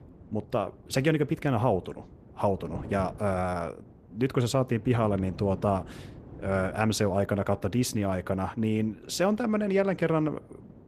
Mutta sekin on niin kuin pitkään hautunut. hautunut. Ja äh, nyt kun se saatiin pihalle, niin tuota, MCU-aikana kautta Disney-aikana, niin se on tämmöinen jälleen kerran,